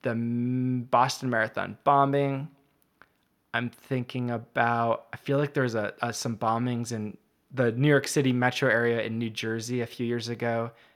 The Boston Marathon bombing. I'm thinking about. I feel like there's a, a some bombings in the New York City metro area in New Jersey a few years ago.